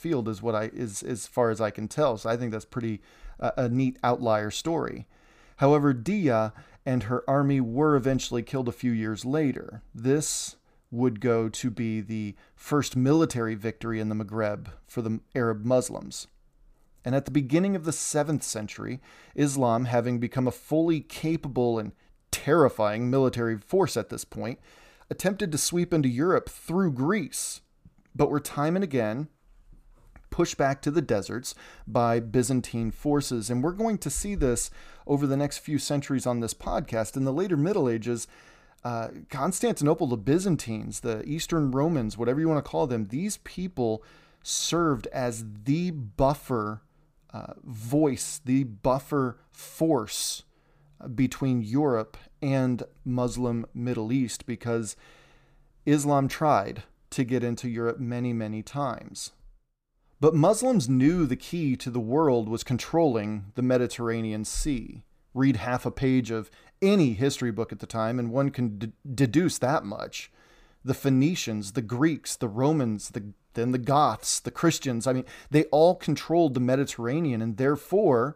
is what I, is, as far as I can tell. So I think that's pretty uh, a neat outlier story. However, Dia and her army were eventually killed a few years later. This would go to be the first military victory in the Maghreb for the Arab Muslims. And at the beginning of the seventh century, Islam, having become a fully capable and terrifying military force at this point, attempted to sweep into Europe through Greece, but were time and again pushed back to the deserts by Byzantine forces. And we're going to see this over the next few centuries on this podcast. In the later Middle Ages, uh, Constantinople, the Byzantines, the Eastern Romans, whatever you want to call them, these people served as the buffer. Uh, voice the buffer force between europe and muslim middle east because islam tried to get into europe many many times but muslims knew the key to the world was controlling the mediterranean sea read half a page of any history book at the time and one can de- deduce that much the phoenicians the greeks the romans the and the goths the christians i mean they all controlled the mediterranean and therefore